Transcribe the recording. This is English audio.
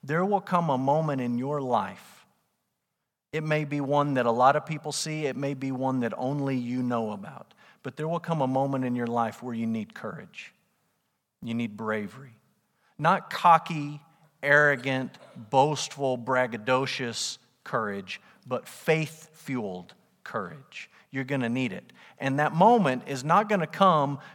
There will come a moment in your life. It may be one that a lot of people see, it may be one that only you know about. But there will come a moment in your life where you need courage. You need bravery. Not cocky, arrogant, boastful, braggadocious courage. But faith fueled courage. You're gonna need it. And that moment is not gonna come